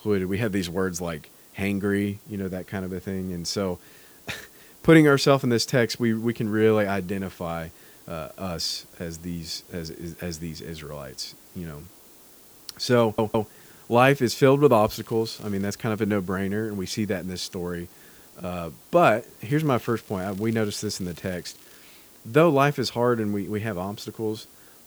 we have these words like hangry you know that kind of a thing and so putting ourselves in this text we, we can really identify uh, us as these as as these israelites you know so life is filled with obstacles i mean that's kind of a no brainer and we see that in this story uh, but here's my first point we notice this in the text though life is hard and we, we have obstacles